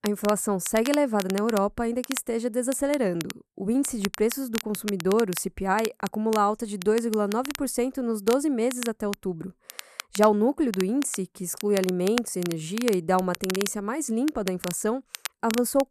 A inflação segue elevada na Europa, ainda que esteja desacelerando. O índice de preços do consumidor, o CPI, acumula alta de 2,9% nos 12 meses até outubro. Já o núcleo do índice, que exclui alimentos, e energia e dá uma tendência mais limpa da inflação, avançou